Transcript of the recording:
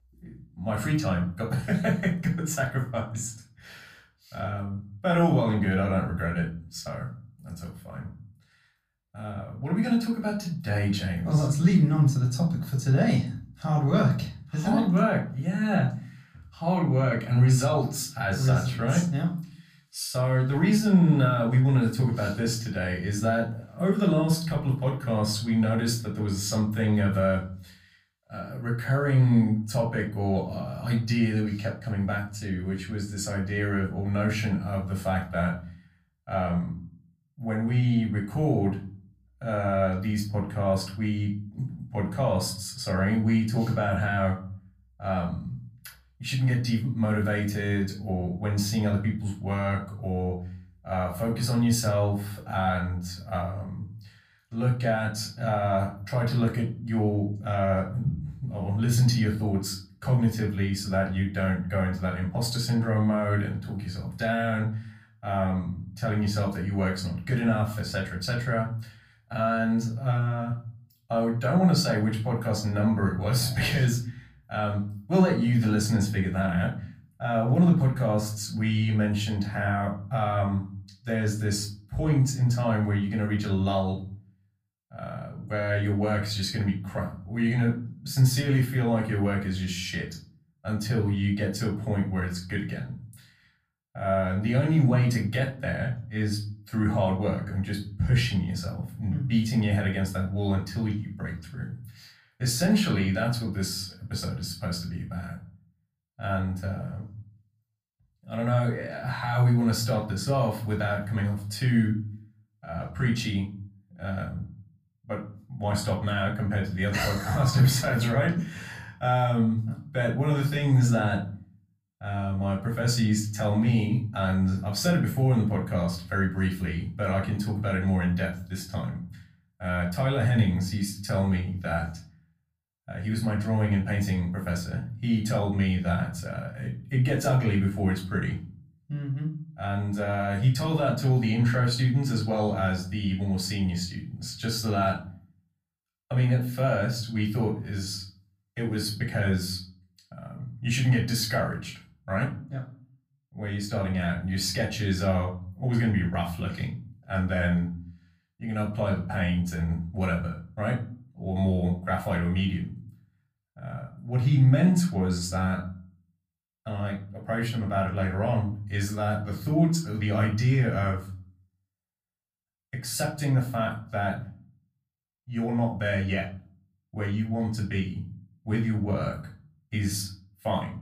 my free time got, got sacrificed. Um, but all well and good. I don't regret it. So that's all fine. Uh, what are we going to talk about today, James? Well, that's leading on to the topic for today hard work, isn't hard it? Hard work. Yeah. Hard work and results as results. such, right? Yeah. So the reason uh, we wanted to talk about this today is that over the last couple of podcasts, we noticed that there was something of a uh, recurring topic or uh, idea that we kept coming back to, which was this idea of or notion of the fact that um, when we record uh, these podcasts, we podcasts, sorry, we talk about how. Um, shouldn't get demotivated or when seeing other people's work or uh, focus on yourself and um, look at uh, try to look at your uh, or listen to your thoughts cognitively so that you don't go into that imposter syndrome mode and talk yourself down um, telling yourself that your work's not good enough etc cetera, etc cetera. and uh, i don't want to say which podcast number it was because um, We'll let you, the listeners, figure that out. Uh, one of the podcasts, we mentioned how um, there's this point in time where you're going to reach a lull uh, where your work is just going to be crap, or you're going to sincerely feel like your work is just shit until you get to a point where it's good again. Uh, and the only way to get there is through hard work and just pushing yourself and mm. beating your head against that wall until you break through. Essentially, that's what this episode is supposed to be about. And uh, I don't know how we want to start this off without coming off too uh, preachy, uh, but why stop now compared to the other podcast episodes, right? Um, but one of the things that uh, my professor used to tell me, and I've said it before in the podcast very briefly, but I can talk about it more in depth this time. Uh, Tyler Hennings used to tell me that. Uh, he was my drawing and painting professor. He told me that uh, it, it gets ugly before it's pretty, mm-hmm. and uh, he told that to all the intro students as well as the more senior students. Just so that, I mean, at first we thought is it was because um, you shouldn't get discouraged, right? Yeah, where you're starting out and your sketches are always going to be rough looking, and then you're going to apply the paint and whatever, right? Or more graphite or medium. Uh, what he meant was that, and I approached him about it later on, is that the thought or the mm-hmm. idea of accepting the fact that you're not there yet, where you want to be with your work, is fine.